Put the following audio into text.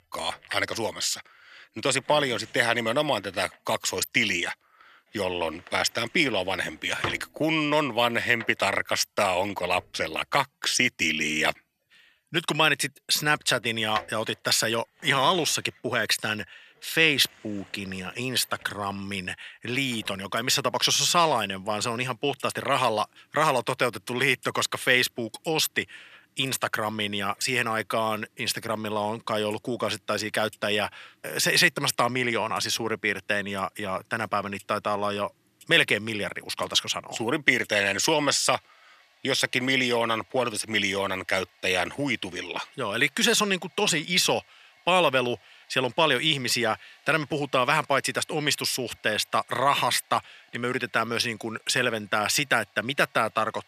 ainakaan Suomessa, niin tosi paljon sitten tehdään nimenomaan tätä kaksoistiliä jolloin päästään piiloon vanhempia. eli kunnon vanhempi tarkastaa, onko lapsella kaksi tiliä. Nyt kun mainitsit Snapchatin ja, ja otit tässä jo ihan alussakin puheeksi tämän Facebookin ja Instagramin liiton, joka ei missään tapauksessa ole salainen, vaan se on ihan puhtaasti rahalla, rahalla toteutettu liitto, koska Facebook osti Instagramin ja siihen aikaan Instagramilla on kai ollut kuukausittaisia käyttäjiä 700 miljoonaa siis suurin piirtein ja, ja tänä päivänä niitä taitaa olla jo melkein miljardi, uskaltaisiko sanoa? Suurin piirtein ja niin Suomessa jossakin miljoonan, puolitoista miljoonan käyttäjän huituvilla. Joo, eli kyseessä on niin kuin tosi iso palvelu. Siellä on paljon ihmisiä. Tänään me puhutaan vähän paitsi tästä omistussuhteesta, rahasta, niin me yritetään myös niin kuin selventää sitä, että mitä tämä